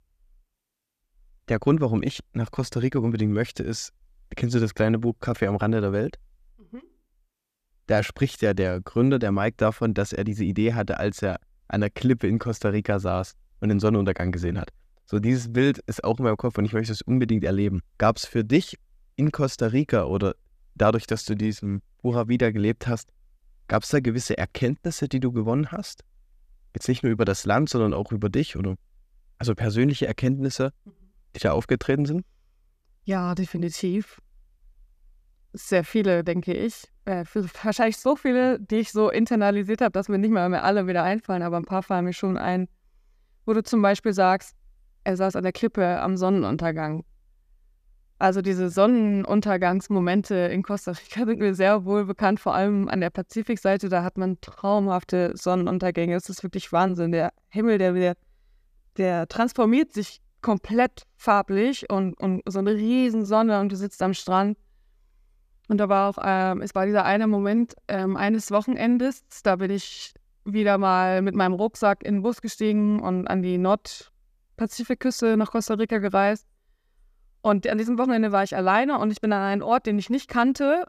Der Grund, warum ich nach Costa Rica unbedingt möchte, ist, Kennst du das kleine Buch Kaffee am Rande der Welt? Mhm. Da spricht ja der Gründer, der Mike, davon, dass er diese Idee hatte, als er an der Klippe in Costa Rica saß und den Sonnenuntergang gesehen hat. So, dieses Bild ist auch in meinem Kopf und ich möchte es unbedingt erleben. Gab es für dich in Costa Rica oder dadurch, dass du diesen Pura wieder gelebt hast, gab es da gewisse Erkenntnisse, die du gewonnen hast? Jetzt nicht nur über das Land, sondern auch über dich oder also persönliche Erkenntnisse, die da aufgetreten sind? Ja, definitiv. Sehr viele, denke ich. Äh, wahrscheinlich so viele, die ich so internalisiert habe, dass mir nicht mal alle wieder einfallen, aber ein paar fallen mir schon ein, wo du zum Beispiel sagst, er saß an der Klippe am Sonnenuntergang. Also diese Sonnenuntergangsmomente in Costa Rica sind mir sehr wohl bekannt, vor allem an der Pazifikseite, da hat man traumhafte Sonnenuntergänge. Es ist wirklich Wahnsinn. Der Himmel, der, der, der transformiert sich komplett farblich und, und so eine riesen Sonne und du sitzt am Strand und da war auch ähm, es war dieser eine Moment ähm, eines Wochenendes da bin ich wieder mal mit meinem Rucksack in den Bus gestiegen und an die Nordpazifikküste nach Costa Rica gereist und an diesem Wochenende war ich alleine und ich bin an einen Ort den ich nicht kannte